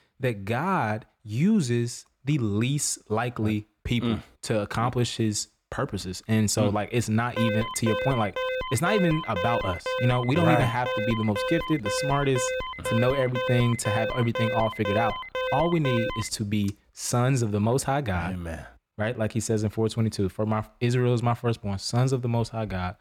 that God uses the least likely people mm. to accomplish his purposes. And so, mm. like, it's not even to your point, like. It's not even about us. You know, we don't right. even have to be the most gifted, the smartest, mm-hmm. to know everything, to have everything all figured out. All we need is to be sons of the Most High God. Amen. Right? Like he says in 422, "For my Israel is my firstborn, sons of the Most High God,